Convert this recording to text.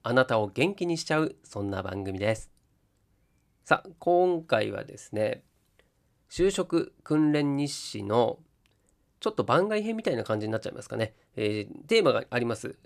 あなたを元気にしちゃうそんな番組ですさあ今回はですね就職訓練日誌のちょっと番外編みたいな感じになっちゃいますかね、えー、テーマがあります